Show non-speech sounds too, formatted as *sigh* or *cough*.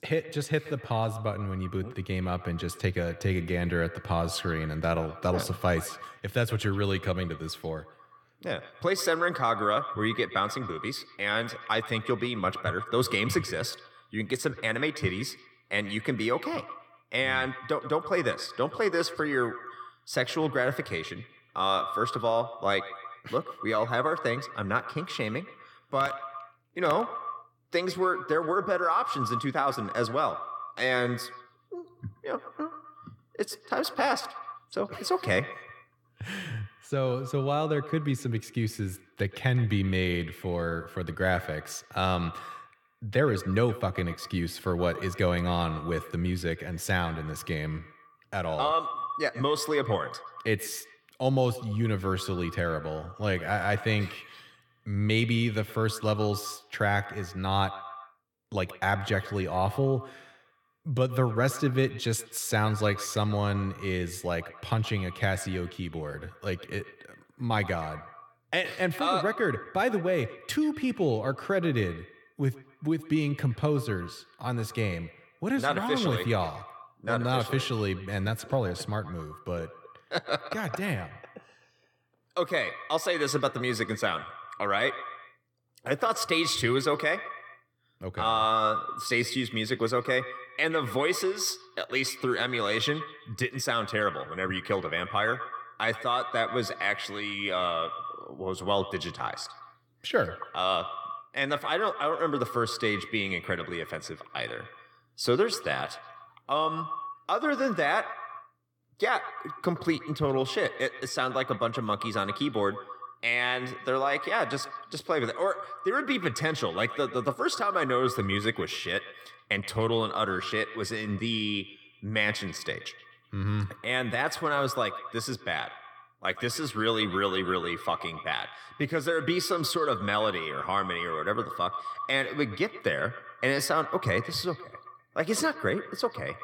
hit, just hit the pause button when you boot the game up and just take a, take a gander at the pause screen. And that'll, that'll yeah. suffice if that's what you're really coming to this for. Yeah. Play Semra Kagura where you get bouncing boobies. And I think you'll be much better. Those games exist. You can get some anime titties and you can be okay. And don't, don't play this. Don't play this for your, Sexual gratification. Uh first of all, like, look, we all have our things. I'm not kink shaming, but you know, things were there were better options in two thousand as well. And you know, it's time's past. So it's okay. *laughs* so so while there could be some excuses that can be made for for the graphics, um there is no fucking excuse for what is going on with the music and sound in this game at all. Um yeah, mostly abhorrent. It's almost universally terrible. Like I, I think maybe the first level's track is not like abjectly awful, but the rest of it just sounds like someone is like punching a Casio keyboard. Like it my god. And and for uh, the record, by the way, two people are credited with with being composers on this game. What is not wrong officially. with y'all? Not, well, officially. not officially and that's probably a smart move but *laughs* god damn okay i'll say this about the music and sound all right i thought stage two was okay okay uh stage two's music was okay and the voices at least through emulation didn't sound terrible whenever you killed a vampire i thought that was actually uh, was well digitized sure uh and the, i don't i don't remember the first stage being incredibly offensive either so there's that um other than that yeah complete and total shit it, it sounds like a bunch of monkeys on a keyboard and they're like yeah just just play with it or there would be potential like the the, the first time i noticed the music was shit and total and utter shit was in the mansion stage mm-hmm. and that's when i was like this is bad like this is really really really fucking bad because there would be some sort of melody or harmony or whatever the fuck and it would get there and it sound okay this is okay like it's not great. It's okay.